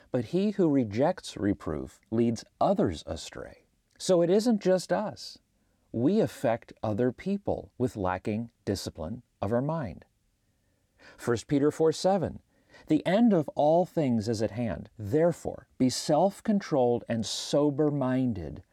but he who rejects reproof leads others astray. So it isn't just us. We affect other people with lacking discipline of our mind. 1 Peter four seven. The end of all things is at hand. Therefore, be self controlled and sober minded